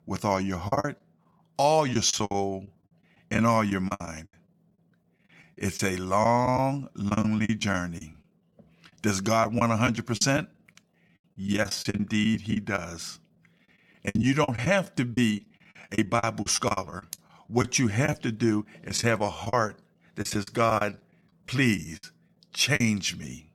with all your heart, all your soul, and all your mind. It's a long lonely journey. Does God want 100%? Yes indeed he does. And you don't have to be a Bible scholar. What you have to do is have a heart that says, God, please change me.